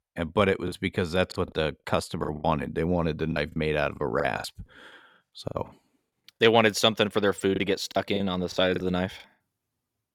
but it was because that's what the customer wanted they wanted the knife made out of a rasp so they wanted something for their food to get stuck in on the sides of the knife